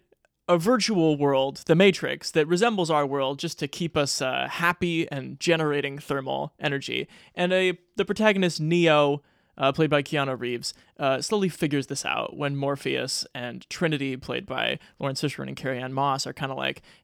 a virtual world, the matrix, that resembles our world just to keep us uh, happy and generating thermal energy. And a, the protagonist Neo, uh, played by Keanu Reeves, uh, slowly figures this out when Morpheus and Trinity, played by Lauren Fishburne and Carrie-Anne Moss, are kind of like,